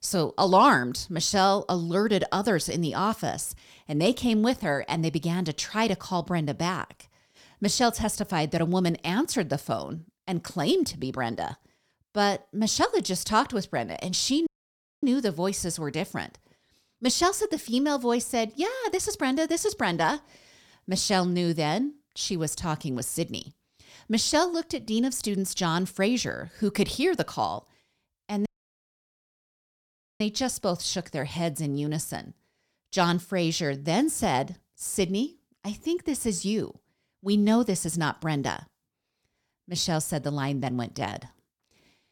So, alarmed, Michelle alerted others in the office, and they came with her and they began to try to call Brenda back. Michelle testified that a woman answered the phone. And claimed to be Brenda. But Michelle had just talked with Brenda and she knew the voices were different. Michelle said the female voice said, Yeah, this is Brenda, this is Brenda. Michelle knew then she was talking with Sydney. Michelle looked at Dean of Students John Frazier, who could hear the call, and they just both shook their heads in unison. John Frazier then said, Sydney, I think this is you. We know this is not Brenda. Michelle said the line then went dead.